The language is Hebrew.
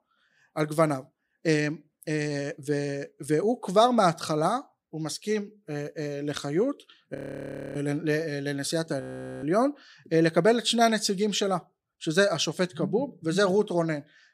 על גווניו על והוא כבר מההתחלה הוא מסכים לחיות, לנשיאת העליון, לקבל את שני הנציגים שלה, שזה השופט כבוב וזה רות רונן,